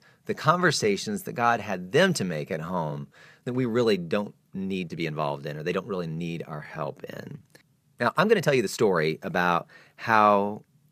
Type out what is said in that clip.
the conversations that god had them to make at home that we really don't need to be involved in or they don't really need our help in now i'm going to tell you the story about how